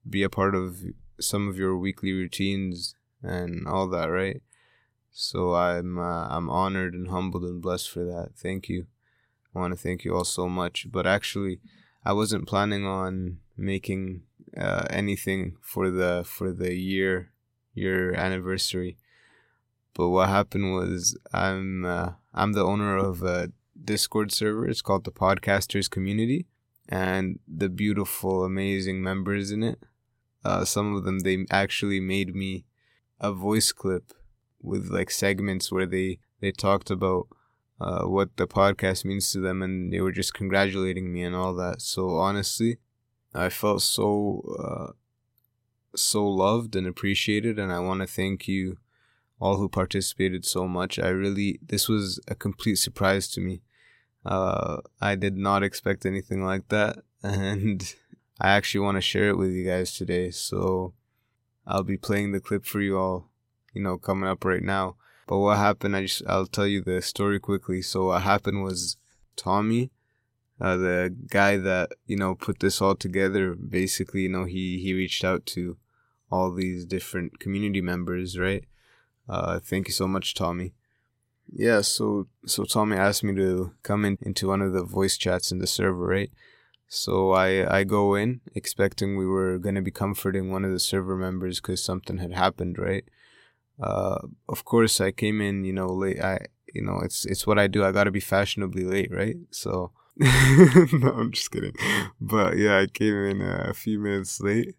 be a part of some of your weekly routines and all that, right? So I'm uh, I'm honored and humbled and blessed for that. Thank you. I want to thank you all so much. But actually, I wasn't planning on making uh, anything for the for the year, year anniversary. But what happened was'm I'm, uh, I'm the owner of a discord server. It's called the Podcasters Community, and the beautiful, amazing members in it. Uh, some of them they actually made me a voice clip with like segments where they they talked about uh, what the podcast means to them, and they were just congratulating me and all that so honestly. I felt so uh, so loved and appreciated, and I want to thank you. All who participated so much. I really, this was a complete surprise to me. Uh, I did not expect anything like that. And I actually want to share it with you guys today. So I'll be playing the clip for you all, you know, coming up right now. But what happened, I just, I'll tell you the story quickly. So what happened was Tommy, uh, the guy that, you know, put this all together, basically, you know, he, he reached out to all these different community members, right? Uh, thank you so much, Tommy. Yeah, so so Tommy asked me to come in into one of the voice chats in the server, right? So I I go in expecting we were gonna be comforting one of the server members because something had happened, right? Uh, of course I came in, you know, late. I you know, it's it's what I do. I gotta be fashionably late, right? So no, I'm just kidding. But yeah, I came in a few minutes late,